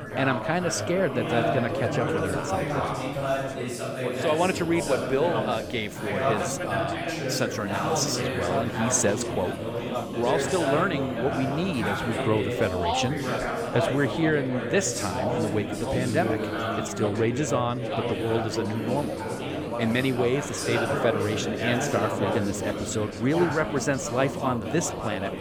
And I'm kind of scared that that's going to catch up with her at some point so i wanted to read what bill uh, gave for his um, sensor analysis as well and he says quote we're all still learning what we need as we grow the federation as we're here in this time in the wake of the pandemic it still rages on but the world is a new normal in many ways the state of the federation and starfleet in this episode really represents life on this planet